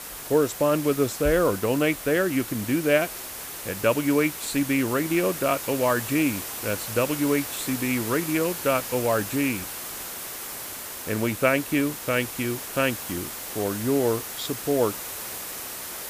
correspond with us there or donate there, you can do that at WHCBRadio.org. That's WHCBRadio.org. And we thank you, thank you, thank you for your support.